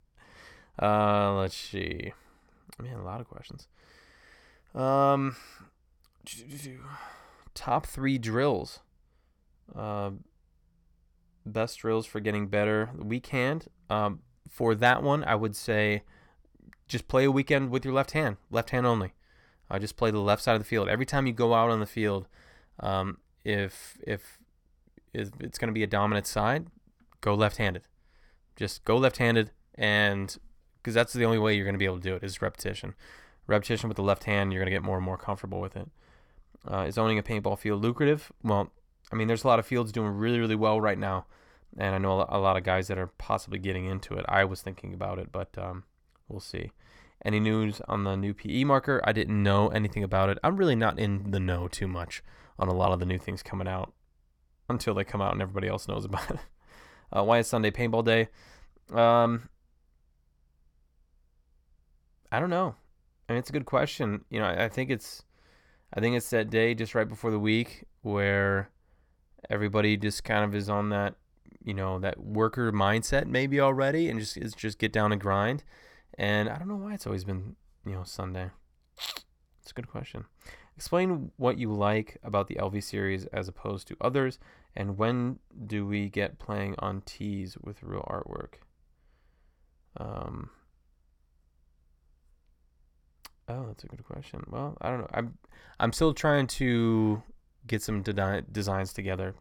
uh, let's see. I mean, a lot of questions. Um, top three drills, uh, best drills for getting better. We can't, um, for that one, I would say, just play a weekend with your left hand, left hand only. Uh, just play the left side of the field. Every time you go out on the field, um, if if it's going to be a dominant side, go left-handed. Just go left-handed, and because that's the only way you're going to be able to do it is repetition. Repetition with the left hand, you're going to get more and more comfortable with it. Uh, is owning a paintball field lucrative? Well, I mean, there's a lot of fields doing really, really well right now. And I know a lot of guys that are possibly getting into it. I was thinking about it, but um, we'll see. Any news on the new PE marker? I didn't know anything about it. I'm really not in the know too much on a lot of the new things coming out until they come out and everybody else knows about it. uh, why is Sunday paintball day? Um, I don't know. I mean, it's a good question. You know, I, I think it's, I think it's that day just right before the week where everybody just kind of is on that. You know, that worker mindset maybe already, and just just get down and grind. And I don't know why it's always been, you know, Sunday. It's a good question. Explain what you like about the LV series as opposed to others, and when do we get playing on tees with real artwork? Um, oh, that's a good question. Well, I don't know. I'm, I'm still trying to get some de- designs together.